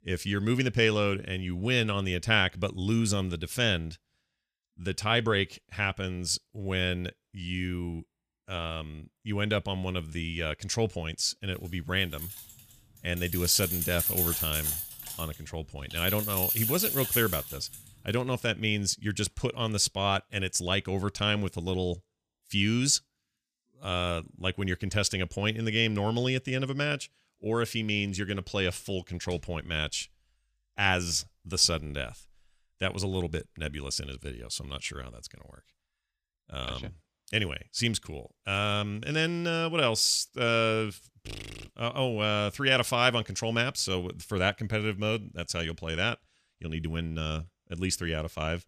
if you're moving the payload and you win on the attack but lose on the defend, the tiebreak happens when you. Um, you end up on one of the uh, control points and it will be random and they do a sudden death overtime on a control point now i don't know he wasn't real clear about this i don't know if that means you're just put on the spot and it's like overtime with a little fuse uh, like when you're contesting a point in the game normally at the end of a match or if he means you're going to play a full control point match as the sudden death that was a little bit nebulous in his video so i'm not sure how that's going to work um, gotcha anyway seems cool um, and then uh, what else uh, oh uh, three out of five on control maps so for that competitive mode that's how you'll play that you'll need to win uh, at least three out of five